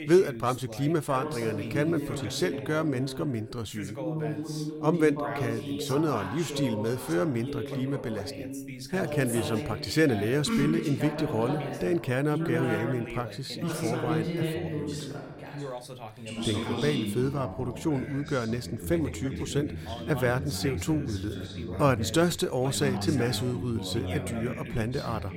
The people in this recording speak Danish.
Ved at bremse klimaforandringerne kan man potentielt gøre mennesker mindre syge. Omvendt kan en sundere livsstil medføre mindre klimabelastning. Her kan vi som praktiserende læger spille en vigtig rolle, da en kerneopgave i almen praksis i forvejen er forebyggelse. Den globale fødevareproduktion udgør næsten 25% af verdens CO2-udledning og er den største årsag til masseudrydelse af dyre og plantearter,